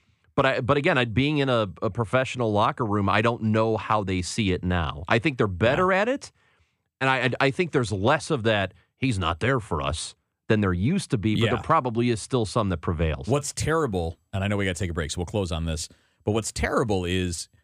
But I—but again, I'd, being in a, a professional locker room, I don't know how they see it now. I think they're better yeah. at it, and I—I I think there's less of that. He's not there for us than there used to be, but yeah. there probably is still some that prevails. What's terrible—and I know we got to take a break, so we'll close on this—but what's terrible is.